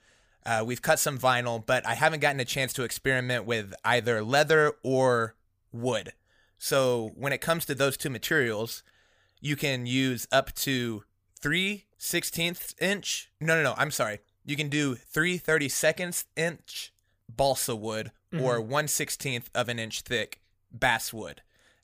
uh, we've cut some vinyl but i haven't gotten a chance to experiment with either leather or wood so when it comes to those two materials, you can use up to three sixteenths inch no no no, I'm sorry. You can do three thirty seconds inch balsa wood or mm-hmm. one sixteenth of an inch thick basswood.